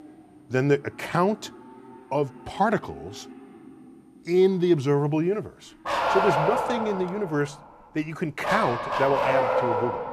than the account of particles in the observable universe. So there's nothing in the universe that you can count that will add up to a Google.